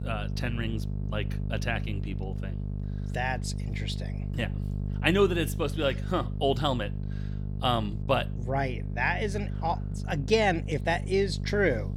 10 rings like attacking people thing. That's interesting. Yeah. I know that it's supposed to be like huh, old helmet. Um but right, that is an again, if that is true,